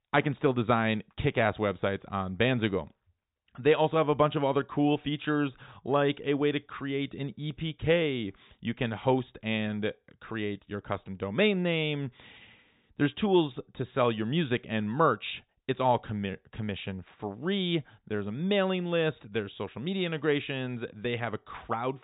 I can still design kick-ass websites on Banzoogle. They also have a bunch of other cool features like a way to create an EPK. You can host and create your custom domain name. There's tools to sell your music and merch. It's all com- commission free. There's a mailing list. There's social media integrations. They have a